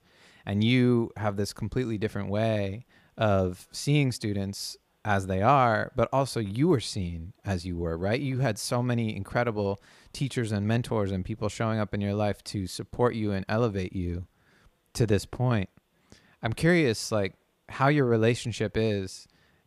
and you have this completely different way of seeing students as they are but also you were seen as you were right you had so many incredible teachers and mentors and people showing up in your life to support you and elevate you to this point i'm curious like how your relationship is